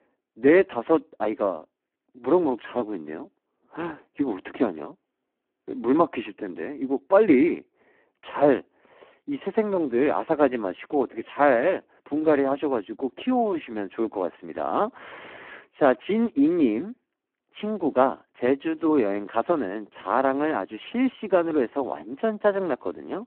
네, 다섯 아이가 무럭무럭 자라고 있네요? 헉, 이거 어떻게 하냐? 물막히실 텐데. 이거 빨리 잘, 이 새생명들 아삭하지 마시고 어떻게 잘 분갈이 하셔가지고 키우시면 좋을 것 같습니다. 자, 진이님. 친구가 제주도 여행 가서는 자랑을 아주 실시간으로 해서 완전 짜증났거든요.